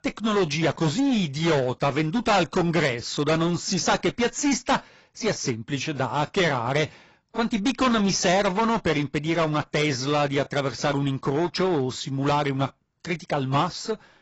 tecnologia così idiota, venduta al congresso da non si sa che piazzista, sia semplice da hackerare. Quanti beacon mi servono per impedire a una Tesla di attraversare un incrocio o simulare una critical mass